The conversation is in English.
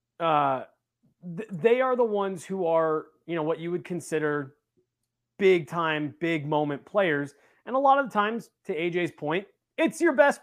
th- they are the ones who are, you know, what you would consider big time, big moment players. And a lot of the times, to AJ's point, it's your best